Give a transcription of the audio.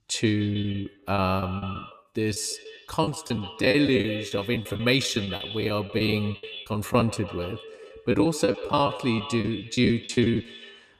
to um, this constant deluge of information that we are being confronted with but also partly due, due to